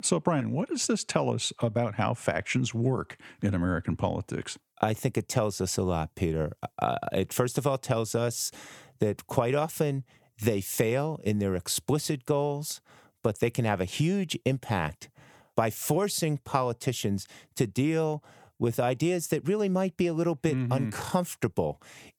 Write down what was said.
so Brian, what does this tell us about how factions work in American politics? I think it tells us a lot, Peter. Uh, it first of all tells us that quite often they fail in their explicit goals, but they can have a huge impact by forcing politicians to deal with ideas that really might be a little bit mm-hmm. uncomfortable